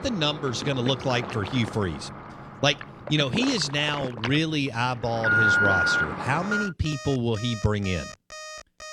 the number's going to look like for Hugh Freeze. Like, you know, he has now really eyeballed his roster. How many people will he bring in?